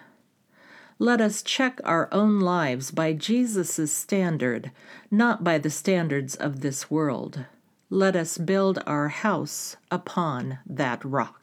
Let us check our own lives by Jesus' standard, not by the standards of this world. Let us build our house upon that